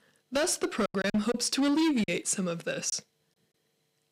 thus, the program hopes to alleviate some of this.